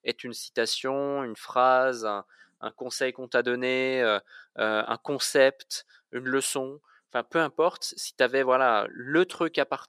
est une citation, une phrase, un, un conseil qu'on t'a donné, euh, euh, un concept, une leçon, enfin, peu importe, si tu avais voilà, le truc à